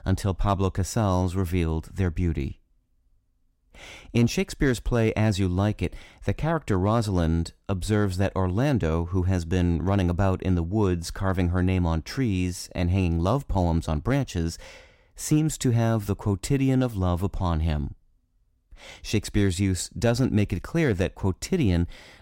until Pablo Casals revealed their beauty. In Shakespeare's play As You Like It, the character Rosalind observes that Orlando, who has been running about in the woods carving her name on trees and hanging love poems on branches, seems to have the quotidian of love upon him. Shakespeare's use doesn't make it clear that quotidian